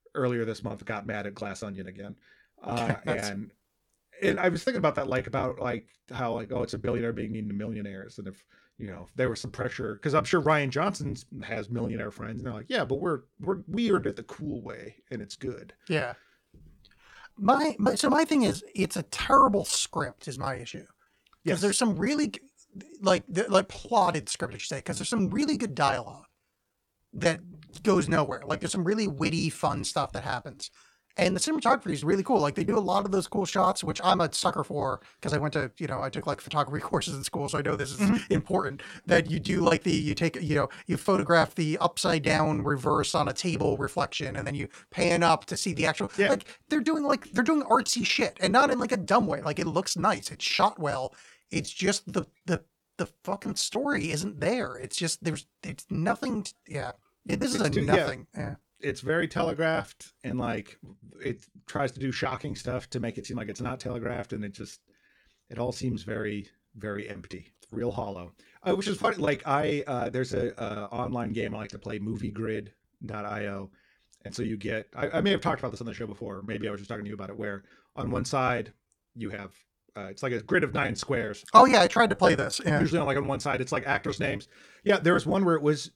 earlier this month got mad at glass onion again uh and and i was thinking about that like about like how like oh it's a billionaire being mean to millionaires and if you know if there was some pressure because i'm sure ryan johnson has millionaire friends and they're like yeah but we're we're we earned it the cool way and it's good yeah my, my so my thing is it's a terrible script is my issue because yes. there's some really like the, like plotted script I should say because there's some really good dialogue that goes nowhere like there's some really witty fun stuff that happens. And the cinematography is really cool. Like they do a lot of those cool shots, which I'm a sucker for because I went to, you know, I took like photography courses in school, so I know this is mm-hmm. important. That you do like the you take, you know, you photograph the upside down reverse on a table reflection and then you pan up to see the actual yeah. like they're doing like they're doing artsy shit and not in like a dumb way. Like it looks nice, it's shot well. It's just the the the fucking story isn't there. It's just there's it's nothing to, yeah. yeah, this it's is a too, nothing. Yeah. yeah it's very telegraphed and like it tries to do shocking stuff to make it seem like it's not telegraphed and it just it all seems very very empty it's real hollow uh, which is funny like i uh there's a, a online game i like to play moviegrid.io. and so you get I, I may have talked about this on the show before maybe i was just talking to you about it where on one side you have uh, it's like a grid of nine squares. Oh yeah, I tried to play this yeah. usually on like on one side. It's like actors' names. Yeah, there was one where it was